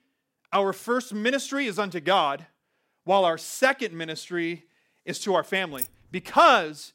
our first ministry is unto God, while our second ministry is to our family because